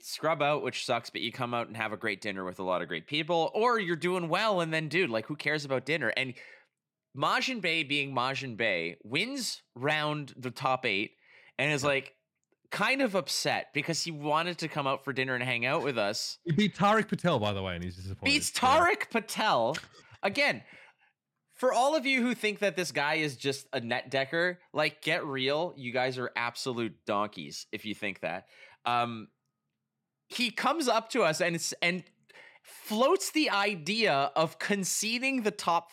scrub out, which sucks, but you come out and have a great dinner with a lot of great people, or you're doing well and then, dude, like who cares about dinner?" And Majin Bay, being Majin Bay, wins round the top eight and is like. Kind of upset because he wanted to come out for dinner and hang out with us. He beat Tarek Patel, by the way, and he's disappointed. Beats Tarek yeah. Patel. Again, for all of you who think that this guy is just a net decker, like, get real. You guys are absolute donkeys if you think that. Um, he comes up to us and it's, and floats the idea of conceding the top